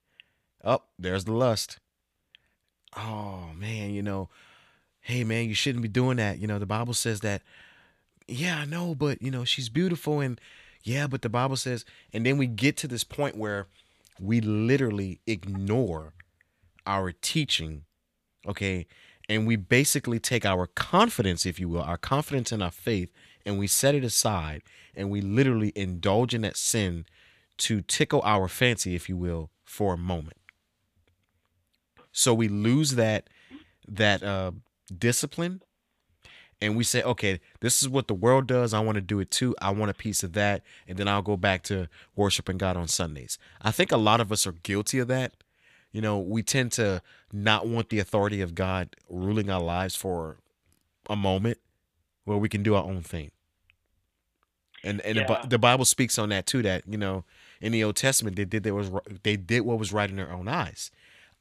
up oh, there's the lust, oh man, you know, hey man, you shouldn't be doing that, you know the Bible says that, yeah, I know, but you know she's beautiful and yeah but the bible says and then we get to this point where we literally ignore our teaching okay and we basically take our confidence if you will our confidence in our faith and we set it aside and we literally indulge in that sin to tickle our fancy if you will for a moment so we lose that that uh, discipline and we say okay this is what the world does i want to do it too i want a piece of that and then i'll go back to worshiping god on sundays i think a lot of us are guilty of that you know we tend to not want the authority of god ruling our lives for a moment where we can do our own thing and and yeah. the bible speaks on that too that you know in the old testament they did they was they did what was right in their own eyes